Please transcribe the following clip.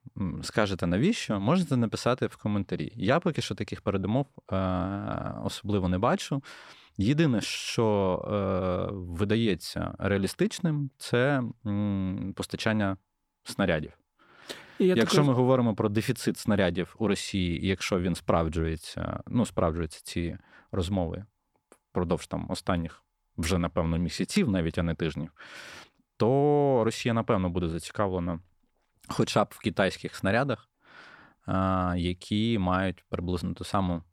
скажете, навіщо, можете написати в коментарі. Я поки що таких передумов особливо не бачу. Єдине, що видається реалістичним, це постачання снарядів. Я якщо таки... ми говоримо про дефіцит снарядів у Росії, і якщо він справджується ну, справджується ці розмови впродовж там, останніх. Вже, напевно, місяців, навіть а не тижнів, то Росія, напевно, буде зацікавлена хоча б в китайських снарядах, які мають приблизно ту саму,